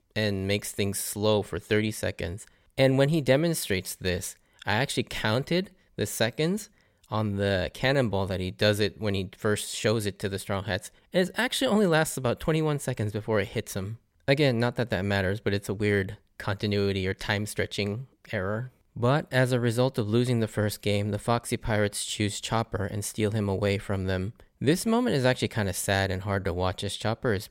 and makes things slow for 30 seconds. And when he demonstrates this, I actually counted the seconds on the cannonball that he does it when he first shows it to the strong hats. And it actually only lasts about twenty-one seconds before it hits him again not that that matters but it's a weird continuity or time stretching error but as a result of losing the first game the foxy pirates choose chopper and steal him away from them. this moment is actually kind of sad and hard to watch as chopper is